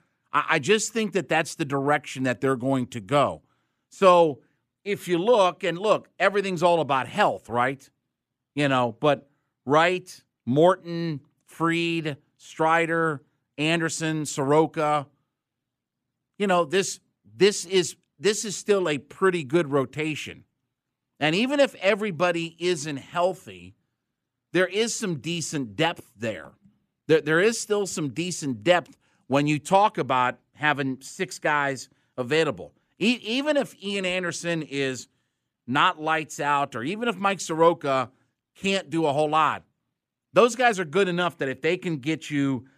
i just think that that's the direction that they're going to go so if you look and look everything's all about health right you know but wright morton freed strider anderson soroka you know this this is this is still a pretty good rotation and even if everybody isn't healthy there is some decent depth there there, there is still some decent depth when you talk about having six guys available, even if Ian Anderson is not lights out, or even if Mike Soroka can't do a whole lot, those guys are good enough that if they can get you